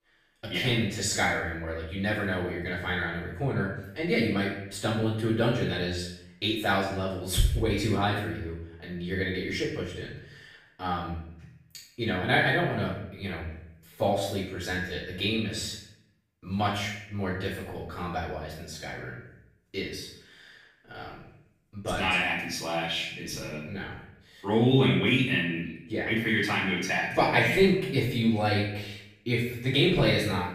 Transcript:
akin yeah. to skyrim where like you never know what you're gonna find around every corner and yeah you might stumble into a dungeon that is 8000 levels way too high for you and you're going to get your shit pushed in um you know and i, I don't want to you know falsely present it the game is much more difficult combat wise than skyrim is um but it's not a hack and slash it's a no roll and wait and yeah. wait for your time to attack but i think if you like if the gameplay is not